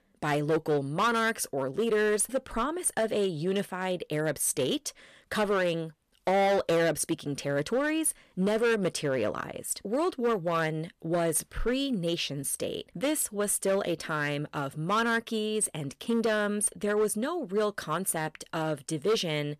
By local monarchs or leaders, the promise of a unified Arab state covering all Arab speaking territories never materialized. World War One was pre nation state. This was still a time of monarchies and kingdoms. There was no real concept of division